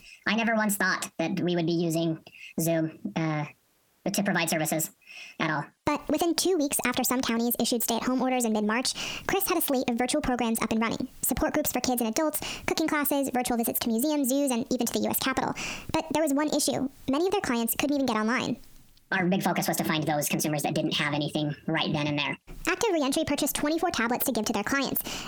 I never once thought that we would be using Zoom uh, to provide services at all. But within two weeks after some counties issued stay at home orders in mid March, Chris had a slate of virtual programs up and running support groups for kids and adults, cooking classes, virtual visits to museums, zoos, and even to the US Capitol. But there was one issue many of their clients couldn't even get online. Our big focus was to find those consumers that didn't have anything right then and there. Active Reentry purchased 24 tablets to give to their clients,